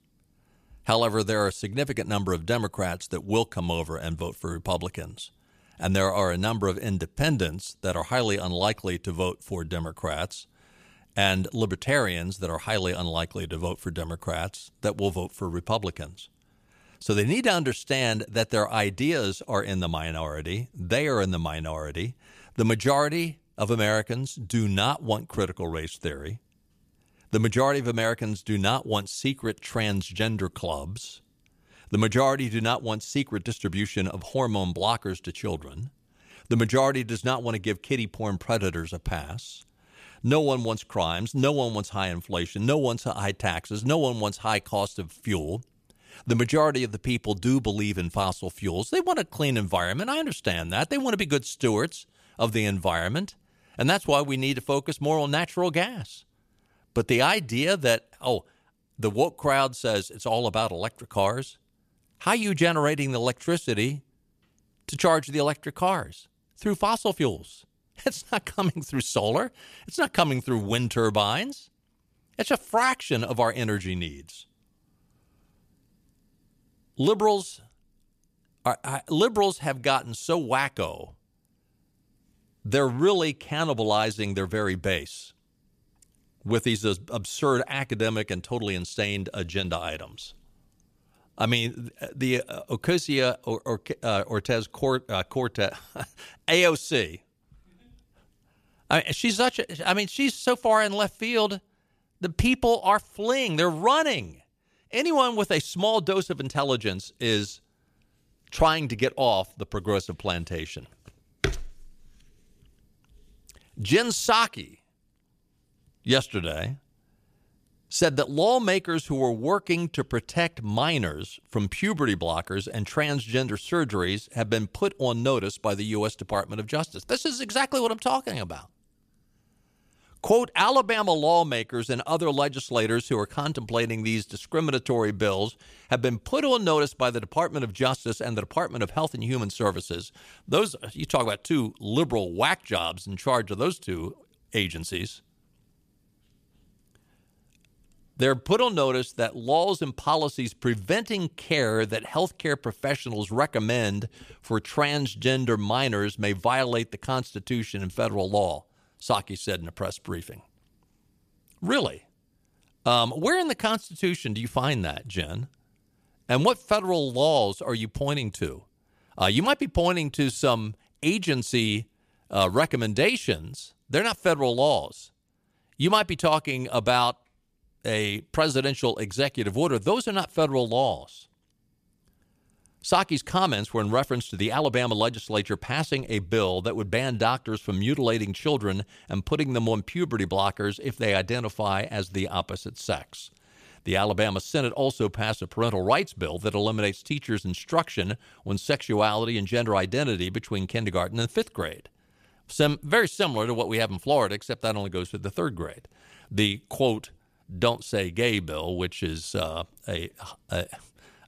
However, there are a significant number of Democrats that will come over and vote for Republicans. And there are a number of independents that are highly unlikely to vote for Democrats, and libertarians that are highly unlikely to vote for Democrats that will vote for Republicans. So, they need to understand that their ideas are in the minority. They are in the minority. The majority of Americans do not want critical race theory. The majority of Americans do not want secret transgender clubs. The majority do not want secret distribution of hormone blockers to children. The majority does not want to give kiddie porn predators a pass. No one wants crimes. No one wants high inflation. No one wants high taxes. No one wants high cost of fuel. The majority of the people do believe in fossil fuels. They want a clean environment. I understand that. They want to be good stewards of the environment. And that's why we need to focus more on natural gas. But the idea that, oh, the woke crowd says it's all about electric cars. How are you generating the electricity to charge the electric cars? Through fossil fuels. It's not coming through solar, it's not coming through wind turbines. It's a fraction of our energy needs. Liberals, are, uh, liberals have gotten so wacko. They're really cannibalizing their very base with these uh, absurd academic and totally insane agenda items. I mean, the uh, ocasia or, or-, or- uh, Ortez Cort- uh, Cortez AOC. I mean, she's such. A, I mean, she's so far in left field, the people are fleeing. They're running. Anyone with a small dose of intelligence is trying to get off the progressive plantation. Jen Saki, yesterday said that lawmakers who were working to protect minors from puberty blockers and transgender surgeries have been put on notice by the U.S. Department of Justice. This is exactly what I'm talking about. Quote, Alabama lawmakers and other legislators who are contemplating these discriminatory bills have been put on notice by the Department of Justice and the Department of Health and Human Services. Those, you talk about two liberal whack jobs in charge of those two agencies. They're put on notice that laws and policies preventing care that healthcare professionals recommend for transgender minors may violate the Constitution and federal law saki said in a press briefing really um, where in the constitution do you find that jen and what federal laws are you pointing to uh, you might be pointing to some agency uh, recommendations they're not federal laws you might be talking about a presidential executive order those are not federal laws saki's comments were in reference to the alabama legislature passing a bill that would ban doctors from mutilating children and putting them on puberty blockers if they identify as the opposite sex the alabama senate also passed a parental rights bill that eliminates teachers instruction on sexuality and gender identity between kindergarten and fifth grade some very similar to what we have in florida except that only goes to the third grade the quote don't say gay bill which is uh, a, a